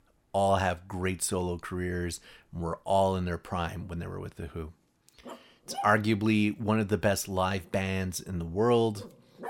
All have great solo careers and were all in their prime when they were with the Who. It's arguably one of the best live bands in the world.